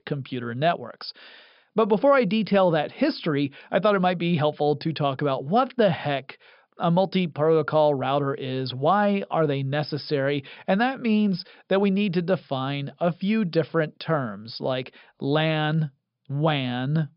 computer networks but before i detail that history i thought it might be helpful to talk about what the heck a multi-protocol router is why are they necessary and that means that we need to define a few different terms like lan wan